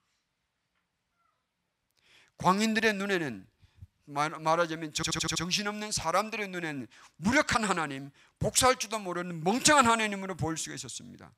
광인들의 눈에는 말하자면 정신없는 사람들의 눈엔 무력한 하나님, 복사할지도 모르는 멍청한 하나님으로 보일 수가 있었습니다.